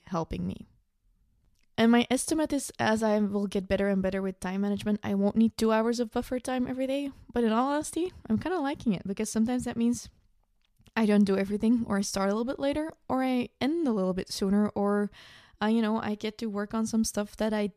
helping me and my estimate is as i will get better and better with time management i won't need two hours of buffer time every day but in all honesty i'm kind of liking it because sometimes that means i don't do everything or i start a little bit later or i end a little bit sooner or I, you know i get to work on some stuff that i